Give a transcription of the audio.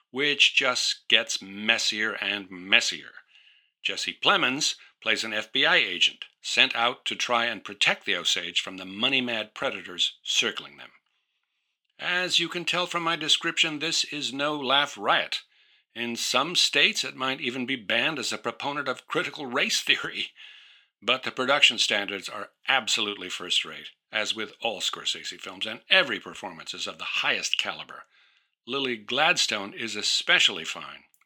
which just gets messier and messier. Jesse Clemens plays an FBI agent sent out to try and protect the Osage from the money mad predators circling them. As you can tell from my description, this is no laugh riot. In some states, it might even be banned as a proponent of critical race theory. But the production standards are absolutely first rate. As with all Scorsese films, and every performance is of the highest caliber. Lily Gladstone is especially fine,